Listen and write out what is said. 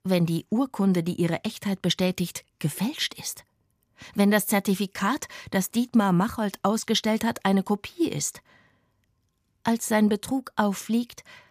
wenn die Urkunde, die ihre Echtheit bestätigt, gefälscht ist? Wenn das Zertifikat, das Dietmar Machold ausgestellt hat, eine Kopie ist? Als sein Betrug auffliegt,